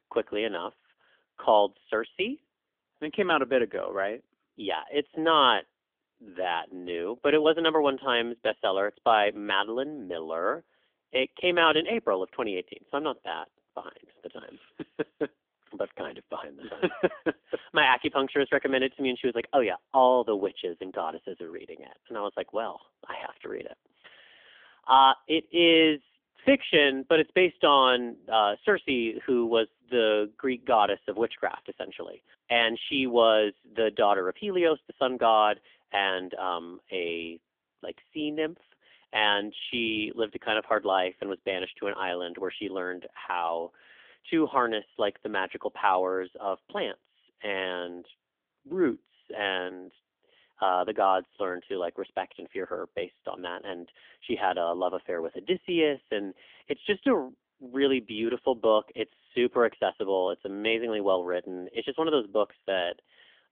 quickly enough called Circe. And it came out a bit ago, right? Yeah, it's not that new, but it was a number one times bestseller. It's by Madeline Miller. It came out in April of twenty eighteen, so I'm not that behind the times. but kind of behind the times my acupuncturist recommended it to me and she was like oh yeah all the witches and goddesses are reading it and i was like well i have to read it uh, it is fiction but it's based on circe uh, who was the greek goddess of witchcraft essentially and she was the daughter of helios the sun god and um, a like sea nymph and she lived a kind of hard life and was banished to an island where she learned how to harness like the magical powers of plants and roots, and uh, the gods learn to like respect and fear her based on that. And she had a love affair with Odysseus, and it's just a really beautiful book. It's super accessible. It's amazingly well written. It's just one of those books that